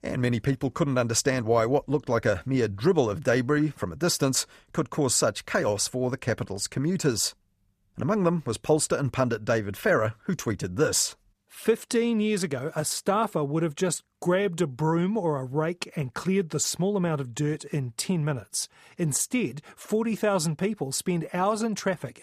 And many people couldn't understand why what looked like a mere dribble of debris from a distance could cause such chaos for the capital's commuters. And among them was pollster and pundit David Farrer, who tweeted this: Fifteen years ago, a staffer would have just grabbed a broom or a rake and cleared the small amount of dirt in ten minutes. Instead, forty thousand people spend hours in traffic